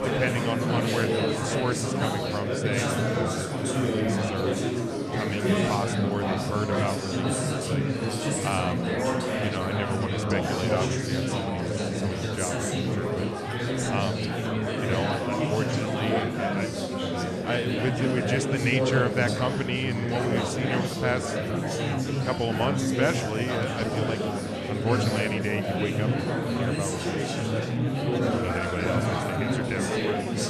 depending on on where the the source is coming from saying you know that that releases are coming or possible or they've heard about releases like um you know i never want to speculate obviously on somebody's somebody's job or future but um you know un- unfortunately I, I i with with just the nature of that company and what we've seen over the past couple of months especially i feel like unfortunately any day you could wake up and, and hear about releases so i don't know if anybody else wants to answer devin's question